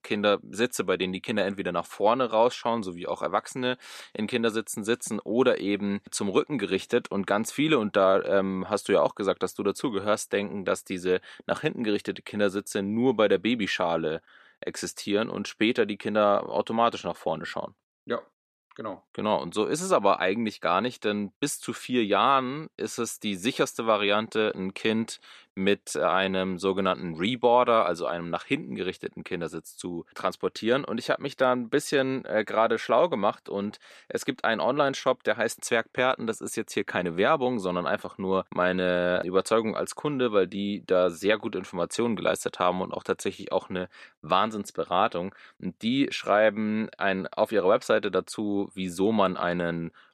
Kindersitze, bei denen die Kinder entweder nach vorne rausschauen, so wie auch Erwachsene in Kindersitzen sitzen oder eben zum Rücken gerichtet. Und ganz viele, und da ähm, hast du ja auch gesagt, dass du dazu gehörst, denken, dass diese nach hinten gerichtete Kindersitze nur bei der Babyschale existieren und später die Kinder automatisch nach vorne schauen. Ja, genau. Genau, und so ist es aber eigentlich gar nicht, denn bis zu vier Jahren ist es die sicherste Variante, ein Kind, mit einem sogenannten Reboarder, also einem nach hinten gerichteten Kindersitz, zu transportieren. Und ich habe mich da ein bisschen äh, gerade schlau gemacht und es gibt einen Online-Shop, der heißt Zwergperten. Das ist jetzt hier keine Werbung, sondern einfach nur meine Überzeugung als Kunde, weil die da sehr gute Informationen geleistet haben und auch tatsächlich auch eine Wahnsinnsberatung. Und die schreiben ein auf ihrer Webseite dazu, wieso man einen